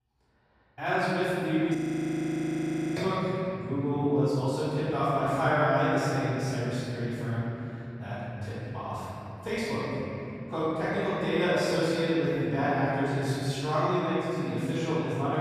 As with the recent Facebook, Google was also tipped off by FireEye, the same cybersecurity firm that tipped off Facebook. Quote, technical data associated with the bad actors is strongly linked to the official Islamic